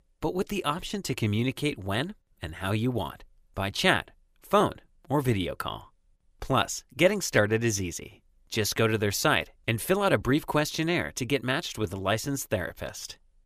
but with the option to communicate when and how you want by chat, phone, or video call. Plus, getting started is easy. Just go to their site and fill out a brief questionnaire to get matched with a licensed therapist.